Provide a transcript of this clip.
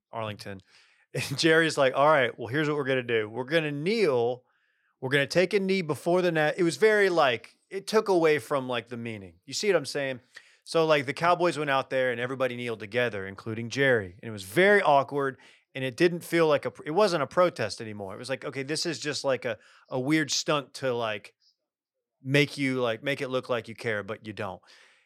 arlington and jerry's like all right well here's what we're gonna do we're gonna kneel we're gonna take a knee before the net it was very like it took away from like the meaning you see what i'm saying so like the cowboys went out there and everybody kneeled together including jerry and it was very awkward and it didn't feel like a it wasn't a protest anymore it was like okay this is just like a a weird stunt to like Make you like make it look like you care, but you don't.